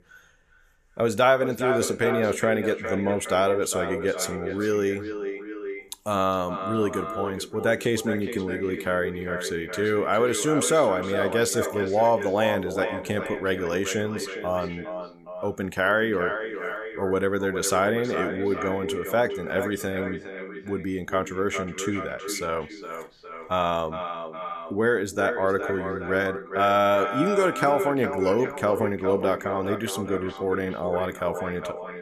I was diving in through this opinion, I was trying to get the most out of it so I could get some really um really good points would that case mean you can legally carry new york city too i would assume so i mean i guess if the law of the land is that you can't put regulations on open carry or or whatever they're deciding it would go into effect and everything would be in controversy to that so um where is that article you read uh you can go to california globe california globe.com they do some good reporting on a lot of california